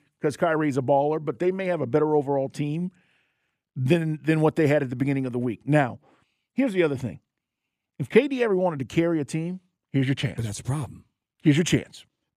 Kyrie's a baller, but they may have a better overall team than than what they had at the beginning of the week. Now, here's the other thing. If KD ever wanted to carry a team, here's your chance. But that's a problem. Here's your chance.